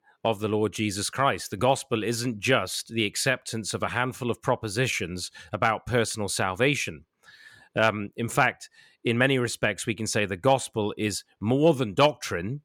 of the Lord Jesus Christ. The gospel isn't just the acceptance of a handful of propositions about personal salvation. Um, in fact, in many respects, we can say the gospel is more than doctrine,